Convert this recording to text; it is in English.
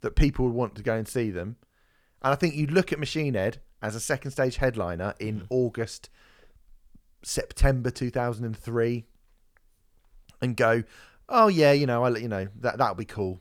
that people would want to go and see them and i think you'd look at machine ed as a second stage headliner in mm-hmm. august September 2003 and go oh yeah you know i you know that that'll be cool